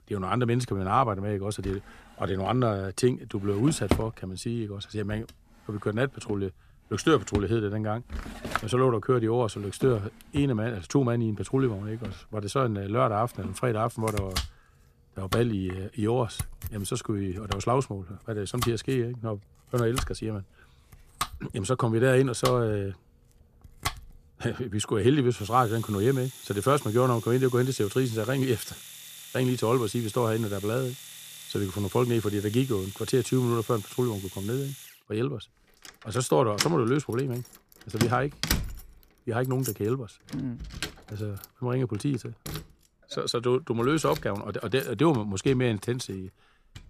det er jo nogle andre mennesker, man arbejder med. Ikke? Også, og, det er, og det er nogle andre ting, du bliver udsat for, kan man sige. Også, når vi kørte natpatrulje, Løgstørpatrulje hed det dengang, jamen, så lå der og kørte de i år, og så Løgstør altså to mand i en patruljevogn. Var det så en lørdag aften eller en fredag aften, hvor der var der var i, i års jamen, så skulle vi, og der var slagsmål, her. hvad er det samtidig de sker, ikke? når børn elsker, siger man. Jamen, så kom vi derind, og så, øh... vi skulle heldigvis hos at den kunne nå hjem, ikke? Så det første, man gjorde, når man kom ind, det var at gå ind til CO3, og så ring efter, ring lige til Aalborg og sige, at vi står herinde, og der er bladet, ikke? Så vi kunne få nogle folk ned, fordi der gik jo en kvarter 20 minutter, før en patruljevogn kunne komme ned, ikke? Og hjælpe os. Og så står der, og så må du løse problemet, ikke? Altså, vi har ikke, vi har ikke nogen, der kan hjælpe os. Mm. Altså, man ringer politiet til? Ja. Så, så, du, du må løse opgaven, og det, og det, og det var måske mere intens